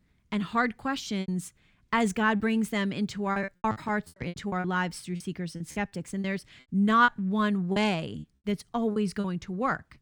and hard questions as God brings them into our our hearts or into our lives through seekers and skeptics. And there's not one way that's always going to work.